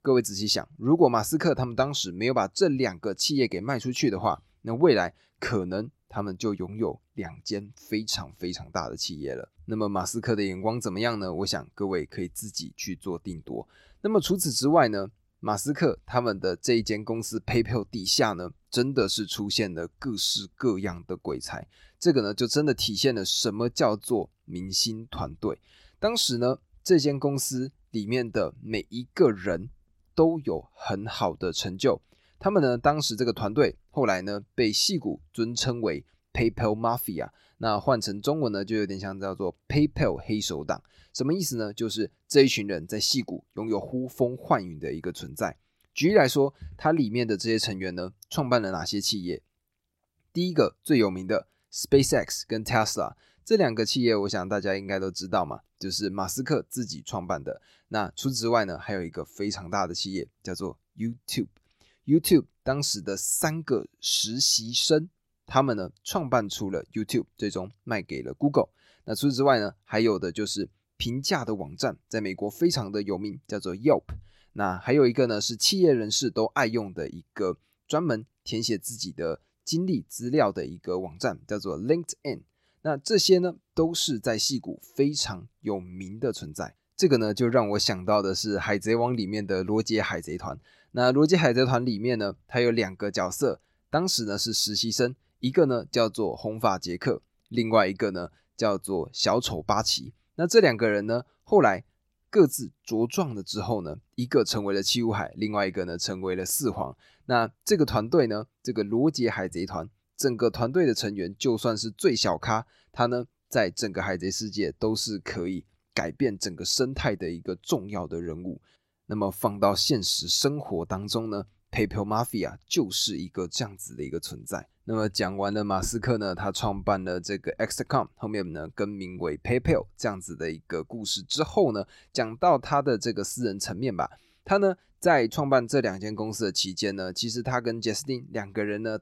各位仔细想，如果马斯克他们当时没有把这两个企业给卖出去的话，那未来可能他们就拥有两间非常非常大的企业了。那么马斯克的眼光怎么样呢？我想各位可以自己去做定夺。那么除此之外呢，马斯克他们的这一间公司 PayPal 底下呢，真的是出现了各式各样的鬼才。这个呢，就真的体现了什么叫做明星团队。当时呢，这间公司里面的每一个人都有很好的成就。他们呢，当时这个团队后来呢，被戏骨尊称为 PayPal Mafia。那换成中文呢，就有点像叫做 PayPal 黑手党。什么意思呢？就是这一群人在戏骨拥有呼风唤雨的一个存在。举例来说，它里面的这些成员呢，创办了哪些企业？第一个最有名的。SpaceX 跟 Tesla 这两个企业，我想大家应该都知道嘛，就是马斯克自己创办的。那除此之外呢，还有一个非常大的企业叫做 YouTube。YouTube 当时的三个实习生，他们呢创办出了 YouTube，最终卖给了 Google。那除此之外呢，还有的就是评价的网站，在美国非常的有名，叫做 Yelp。那还有一个呢，是企业人士都爱用的一个专门填写自己的。经历资料的一个网站叫做 LinkedIn，那这些呢都是在戏骨非常有名的存在。这个呢就让我想到的是《海贼王》里面的罗杰海贼团。那罗杰海贼团里面呢，他有两个角色，当时呢是实习生，一个呢叫做红发杰克，另外一个呢叫做小丑巴奇。那这两个人呢，后来各自茁壮了之后呢，一个成为了七武海，另外一个呢成为了四皇。那这个团队呢？这个罗杰海贼团整个团队的成员，就算是最小咖，他呢，在整个海贼世界都是可以改变整个生态的一个重要的人物。那么放到现实生活当中呢，PayPal Mafia 就是一个这样子的一个存在。那么讲完了马斯克呢，他创办了这个 X.com，后面呢更名为 PayPal，这样子的一个故事之后呢，讲到他的这个私人层面吧。他呢，在创办这两间公司的期间呢，其实他跟杰斯丁两个人呢，